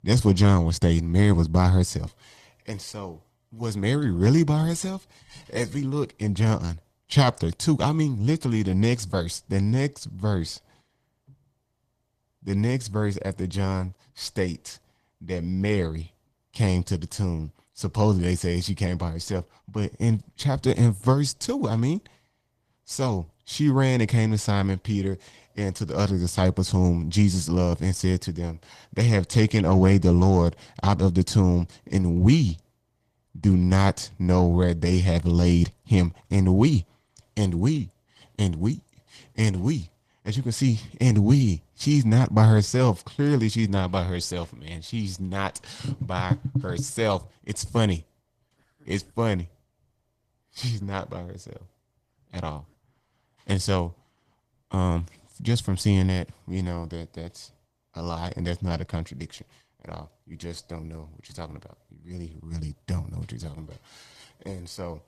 That's what John was stating. Mary was by herself. And so, was Mary really by herself? As we look in John chapter two, I mean, literally the next verse, the next verse, the next verse after John states that Mary came to the tomb. Supposedly, they say she came by herself, but in chapter and verse two, I mean, so she ran and came to Simon Peter and to the other disciples whom Jesus loved and said to them, They have taken away the Lord out of the tomb, and we do not know where they have laid him. And we, and we, and we, and we, as you can see, and we. She's not by herself, clearly she's not by herself, man. She's not by herself. It's funny, it's funny she's not by herself at all and so um, just from seeing that, we you know that that's a lie, and that's not a contradiction at all. You just don't know what you're talking about. you really, really don't know what you're talking about and so